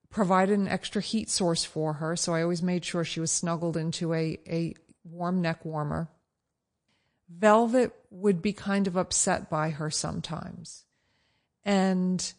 Provided an extra heat source for her. So I always made sure she was snuggled into a, a warm neck warmer. Velvet would be kind of upset by her sometimes. And,